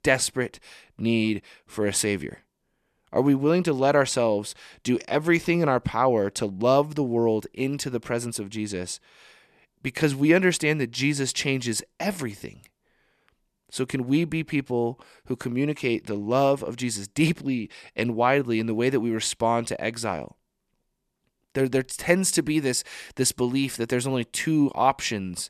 desperate need for a Savior. Are we willing to let ourselves do everything in our power to love the world into the presence of Jesus? Because we understand that Jesus changes everything. So, can we be people who communicate the love of Jesus deeply and widely in the way that we respond to exile? There, there tends to be this this belief that there's only two options